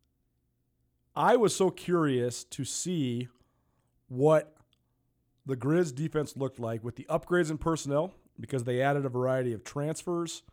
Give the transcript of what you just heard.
I was so curious to see what the Grizz defense looked like with the upgrades in personnel because they added a variety of transfers,